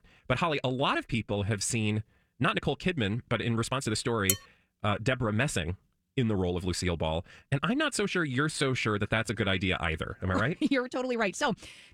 But Holly, a lot of people have seen not Nicole Kidman, but in response to the story, uh, Deborah Messing in the role of Lucille Ball. And I'm not so sure you're so sure that that's a good idea either. Am I right? you're totally right. So.